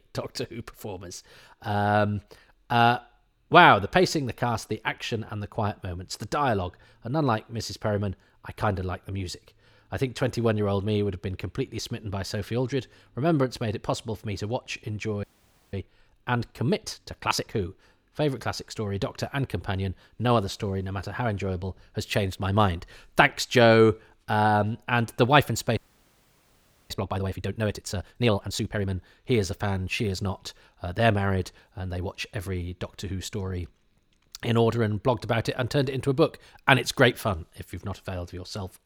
Doctor Who performers. Um, uh, wow, the pacing, the cast, the action, and the quiet moments, the dialogue, and unlike Missus Perryman, I kind of like the music. I think 21 year old me would have been completely smitten by Sophie Aldred. Remembrance made it possible for me to watch, enjoy, and commit to Classic Who. Favorite classic story, Doctor and Companion. No other story, no matter how enjoyable, has changed my mind. Thanks, Joe. Um, and the Wife in Space blog, by the way, if you don't know it, it's uh, Neil and Sue Perryman. He is a fan, she is not. Uh, they're married, and they watch every Doctor Who story in order and blogged about it and turned it into a book. And it's great fun if you've not availed yourself